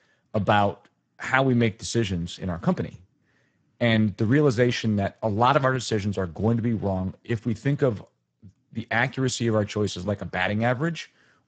about how we make decisions in our company and the realization that a lot of our decisions are going to be wrong. if we think of the accuracy of our choices like a batting average,